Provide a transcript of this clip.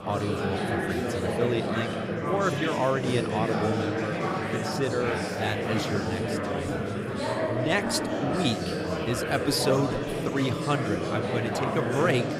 audiobook for free. It's an affiliate link. Or if you're already an Audible member, consider that as your next title. Next week is episode 300. I'm going to take a break